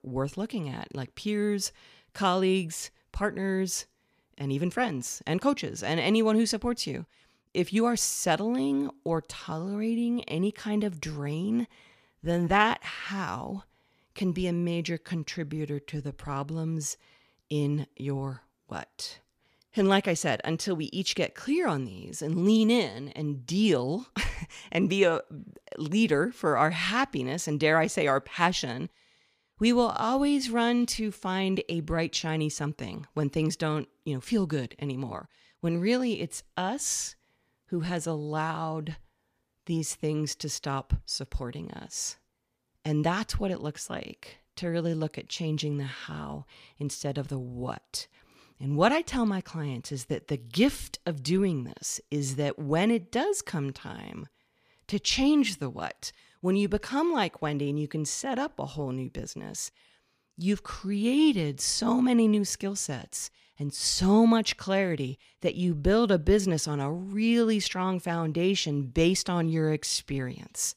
worth looking at, like peers, colleagues, partners, and even friends and coaches and anyone who supports you. If you are settling or tolerating any kind of drain, then that how can be a major contributor to the problems in your what and like i said until we each get clear on these and lean in and deal and be a leader for our happiness and dare i say our passion we will always run to find a bright shiny something when things don't you know feel good anymore when really it's us who has allowed these things to stop supporting us and that's what it looks like to really look at changing the how instead of the what and what I tell my clients is that the gift of doing this is that when it does come time to change the what, when you become like Wendy and you can set up a whole new business, you've created so many new skill sets and so much clarity that you build a business on a really strong foundation based on your experience.